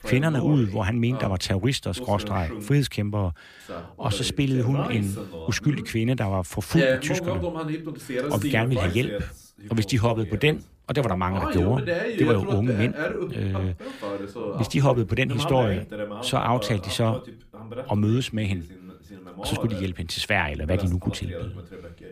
kvinderne ud, hvor han mente, der var terrorister. Og så spillede hun en uskyldig kvinde, der var forfulgt af tyskerne, og vi gerne ville have hjælp. Og hvis de hoppede på den, og det var der mange, der gjorde, det var jo unge mænd, øh, hvis de hoppede på den historie, så aftalte de så at mødes med hende, og så skulle de hjælpe hende til Sverige, eller hvad de nu kunne tilbyde.